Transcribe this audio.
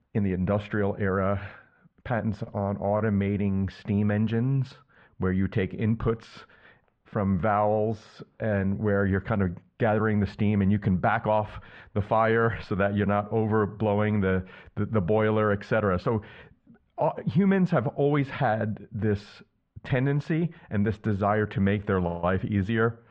in the industrial era, Patents on automating steam engines, where you take inputs from valves, and where you're kind of gathering the steam, and you can back off the fire so that you're not over blowing the, the the boiler, etc. So uh, humans have always had this tendency and this desire to make their life easier